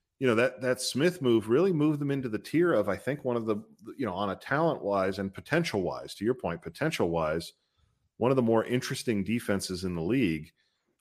you know that that Smith move really moved them into the tier of, I think, one of the you know on a talent-wise and potential-wise. To your point, potential-wise, one of the more interesting defenses in the league.